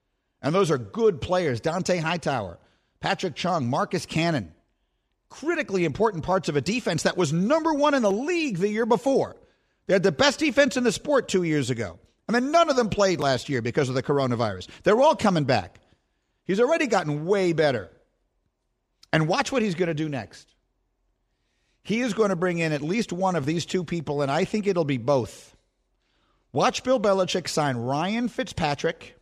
And those are good players. Dante Hightower, Patrick Chung, Marcus Cannon, critically important parts of a defense that was number one in the league the year before. They had the best defense in the sport two years ago. I and mean, then none of them played last year because of the coronavirus. They're all coming back. He's already gotten way better. And watch what he's going to do next. He is going to bring in at least one of these two people, and I think it'll be both. Watch Bill Belichick sign Ryan Fitzpatrick